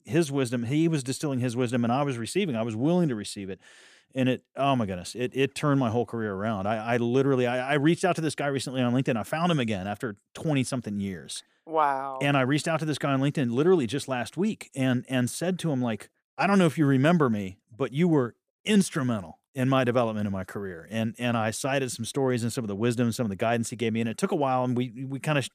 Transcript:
his wisdom he was distilling his wisdom and i was receiving i was willing to receive it and it oh my goodness it, it turned my whole career around i, I literally I, I reached out to this guy recently on linkedin i found him again after 20 something years wow and i reached out to this guy on linkedin literally just last week and and said to him like i don't know if you remember me but you were instrumental in my development in my career, and and I cited some stories and some of the wisdom, some of the guidance he gave me, and it took a while, and we we kind of sh-